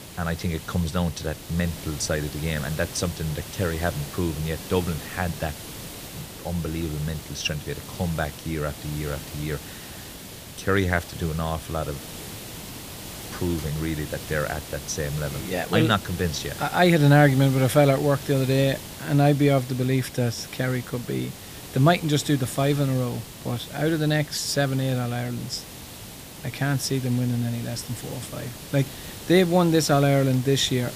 and i think it comes down to that mental side of the game and that's something that kerry haven't proven yet dublin had that unbelievable mental strength to be able to come back year after year after year kerry have to do an awful lot of Proving really that they're at that same level. Yeah, well, I'm not convinced yet. I, I had an argument with a fella at work the other day, and I'd be of the belief that Kerry could be. They mightn't just do the five in a row, but out of the next seven, eight All Irelands, I can't see them winning any less than four or five. Like they've won this All Ireland this year,